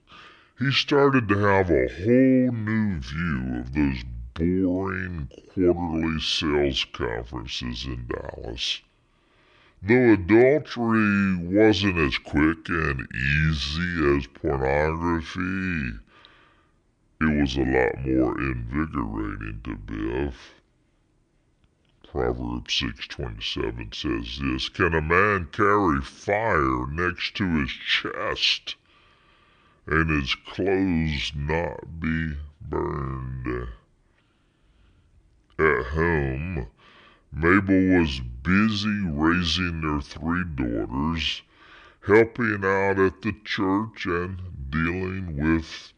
He started to have a whole new view of those boring quarterly sales conferences in Dallas. Though adultery wasn't as quick and easy as pornography, it was a lot more invigorating to Biff. Proverbs 6:27 says this, "Can a man carry fire next to his chest and his clothes not be burned?" At home, Mabel was busy raising their three daughters, helping out at the church and dealing with